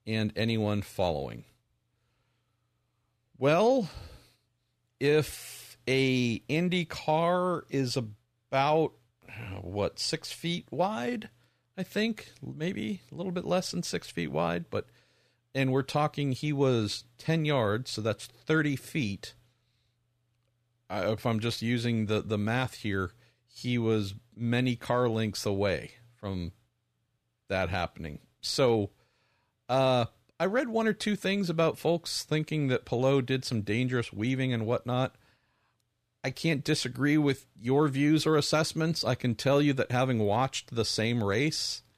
and anyone following well if a indycar is about what six feet wide i think maybe a little bit less than six feet wide but and we're talking, he was 10 yards, so that's 30 feet. If I'm just using the, the math here, he was many car lengths away from that happening. So uh, I read one or two things about folks thinking that Pelot did some dangerous weaving and whatnot. I can't disagree with your views or assessments. I can tell you that having watched the same race,